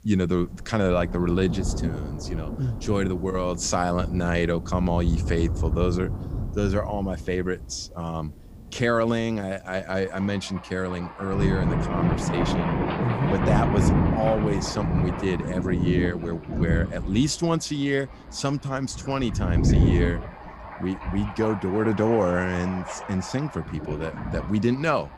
you know the kind of like the religious tunes? You know, mm-hmm. "Joy to the World," "Silent Night," Oh, Come All Ye Faithful." Those are, those are all my favorites. Um, caroling, I, I, I mentioned caroling earlier in the conversation, mm-hmm. but that was always something we did every year. Where, where at least once a year, sometimes twenty times a year, we we'd go door to door and and sing for people that that we didn't know,